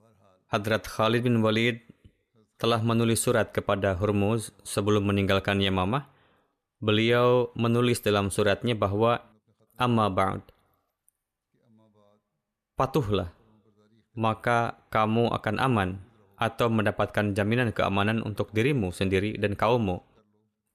Hadrat Khalid bin Walid telah menulis surat kepada Hormuz sebelum meninggalkan Yamamah. Beliau menulis dalam suratnya bahwa Amma bad, Patuhlah, maka kamu akan aman atau mendapatkan jaminan keamanan untuk dirimu sendiri dan kaummu.